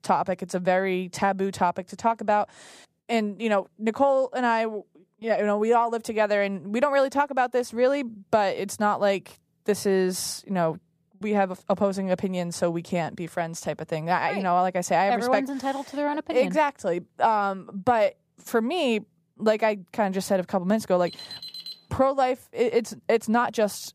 topic. It's a very taboo topic to talk about. And you know, Nicole and I, you know, we all live together and we don't really talk about this really. But it's not like this is you know. We have opposing opinions, so we can't be friends, type of thing. Right. I, you know, like I say, I have everyone's respect everyone's entitled to their own opinion. Exactly, um, but for me, like I kind of just said a couple minutes ago, like pro life, it, it's it's not just